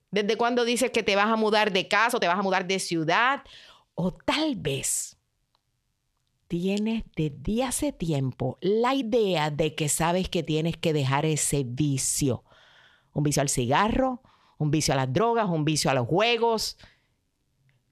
Desde cuando dices que te vas a mudar de casa o te vas a mudar de ciudad. O tal vez tienes desde hace tiempo la idea de que sabes que tienes que dejar ese vicio. Un vicio al cigarro, un vicio a las drogas, un vicio a los juegos.